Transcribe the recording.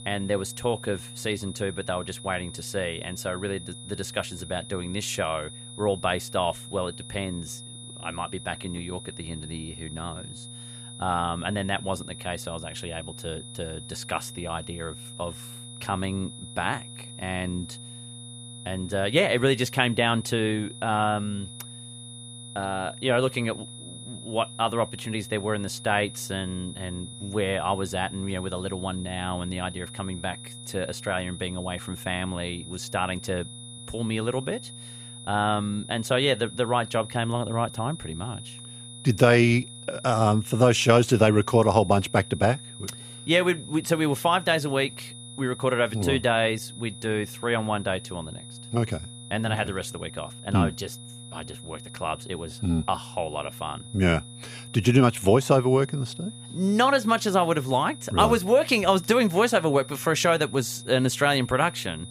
and there was talk of season two, but they were just waiting to see. And so really the, the discussions about doing this show were all based off, well, it depends. I might be back in New York at the end of the year. Who knows? Um, and then that wasn't the case. I was actually able to, to discuss the idea of, of coming back and... And uh, yeah, it really just came down to um, uh, you know looking at w- what other opportunities there were in the states and and where I was at, and you know with a little one now, and the idea of coming back to Australia and being away from family was starting to pull me a little bit. Um, and so yeah, the, the right job came along at the right time, pretty much. Did they um, for those shows? Did they record a whole bunch back to back? Yeah, we'd, we'd, so we were five days a week. We recorded over two days. We'd do three on one day, two on the next. Okay, and then I had the rest of the week off, and mm. I just, I just worked the clubs. It was mm. a whole lot of fun. Yeah, did you do much voiceover work in the state? Not as much as I would have liked. Really? I was working, I was doing voiceover work, but for a show that was an Australian production.